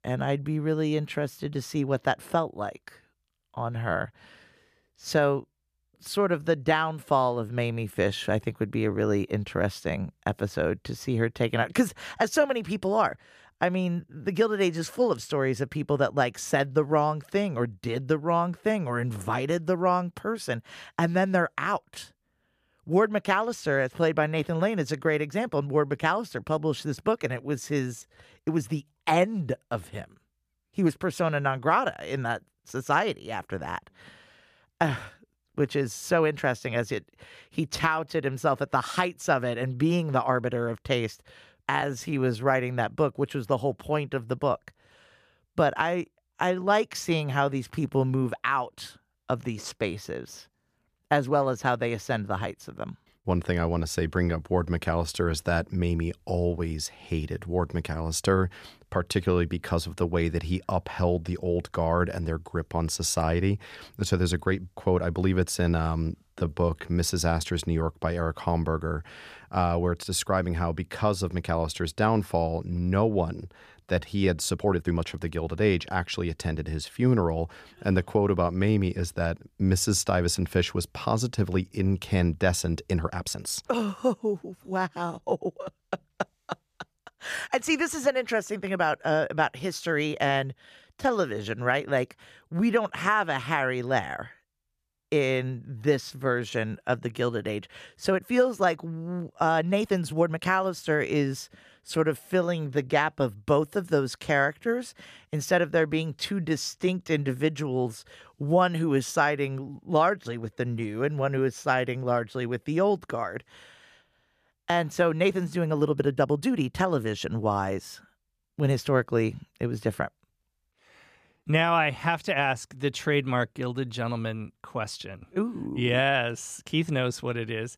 and i'd be really interested to see what that felt like on her so Sort of the downfall of Mamie Fish, I think, would be a really interesting episode to see her taken out. Because, as so many people are, I mean, the Gilded Age is full of stories of people that like said the wrong thing or did the wrong thing or invited the wrong person and then they're out. Ward McAllister, as played by Nathan Lane, is a great example. And Ward McAllister published this book and it was his, it was the end of him. He was persona non grata in that society after that. which is so interesting as it, he touted himself at the heights of it and being the arbiter of taste as he was writing that book, which was the whole point of the book. But I, I like seeing how these people move out of these spaces as well as how they ascend the heights of them. One thing I want to say, bring up Ward McAllister, is that Mamie always hated Ward McAllister, particularly because of the way that he upheld the old guard and their grip on society. And so there's a great quote. I believe it's in. Um, the book, Mrs. Astor's New York by Eric Homberger, uh, where it's describing how because of McAllister's downfall, no one that he had supported through much of the Gilded Age actually attended his funeral. And the quote about Mamie is that Mrs. Stuyvesant Fish was positively incandescent in her absence. Oh, wow. and see, this is an interesting thing about uh, about history and television, right? Like we don't have a Harry Lair. In this version of the Gilded Age. So it feels like uh, Nathan's Ward McAllister is sort of filling the gap of both of those characters instead of there being two distinct individuals, one who is siding largely with the new and one who is siding largely with the old guard. And so Nathan's doing a little bit of double duty television wise when historically it was different. Now I have to ask the trademark gilded gentleman question. Ooh. Yes, Keith knows what it is.